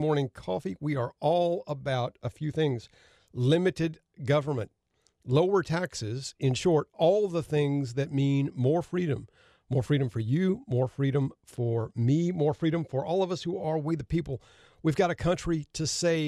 Morning Coffee, we are all about a few things limited government, lower taxes, in short, all the things that mean more freedom. More freedom for you, more freedom for me, more freedom for all of us who are we the people. We've got a country to